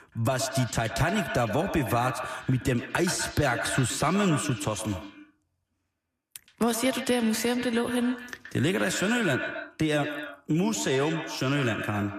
was die Titanic davor bewahrt, mit dem Eisberg zusammenzutossen. Hvor siger du det her museum, det lå henne? Det ligger der i Sønderjylland. Det er Museum Sønderjylland, Karen.